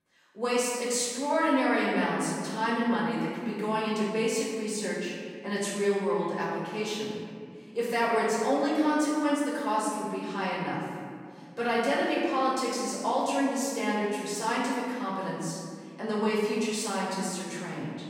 wastes extraordinary amounts of time and money that could be going into basic research and its real world application. If that were its only consequence, the cost would be high enough. But identity politics is altering the standards for scientific competence and the way future scientists are trained.